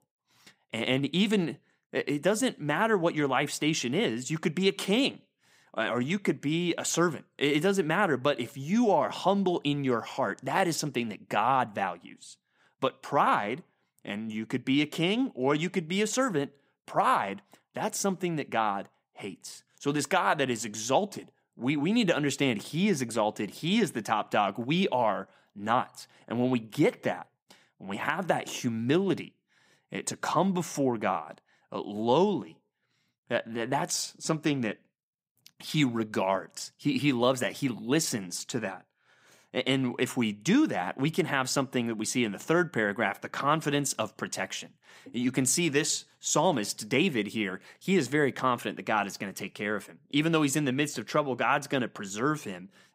and, and even it doesn't matter what your life station is you could be a king or you could be a servant it doesn't matter but if you are humble in your heart that is something that god values but pride and you could be a king or you could be a servant pride that's something that god hates so this god that is exalted we, we need to understand he is exalted he is the top dog we are not and when we get that when we have that humility to come before God lowly, that, that's something that he regards. He, he loves that. He listens to that. And if we do that, we can have something that we see in the third paragraph the confidence of protection. You can see this psalmist, David, here. He is very confident that God is going to take care of him. Even though he's in the midst of trouble, God's going to preserve him.